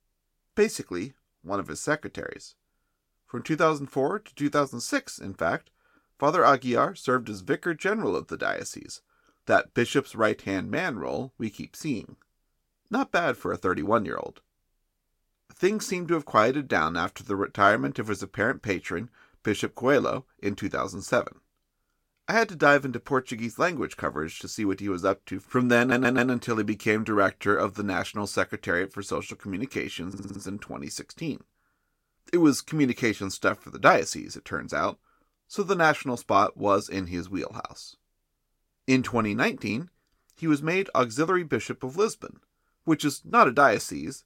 basically one of his secretaries. From 2004 to 2006, in fact, Father Aguiar served as vicar general of the diocese, that bishop's right-hand man role we keep seeing. Not bad for a 31-year-old. Things seem to have quieted down after the retirement of his apparent patron, Bishop Coelho, in 2007. I had to dive into Portuguese language coverage to see what he was up to from then until he became director of the National Secretariat for Social Communications in 2016. It was communication stuff for the diocese, it turns out, so the national spot was in his wheelhouse. In 2019, he was made Auxiliary Bishop of Lisbon, which is not a diocese